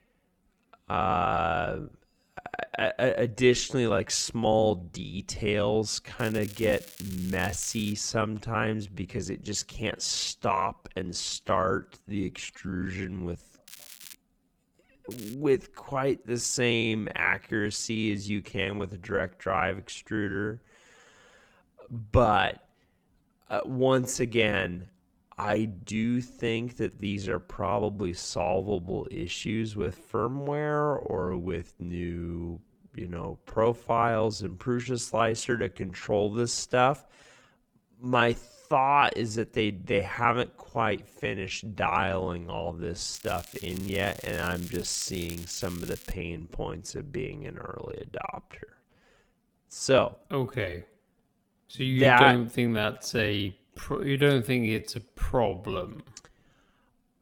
uh, additionally, like small details kind of get messy sometimes because it just can't stop and start the extrusion with with quite the same accuracy as you can with a direct drive extruder. But uh, once again. I do think that these are probably solvable issues with firmware or with new, you know, profiles and Prusa Slicer to control this stuff. My thought is that they they haven't quite finished dialing all this stuff in yet and I'm just seeing some of the pain points of being an early adopter. So, Okay. So you that, don't think that's a you don't think it's a problem.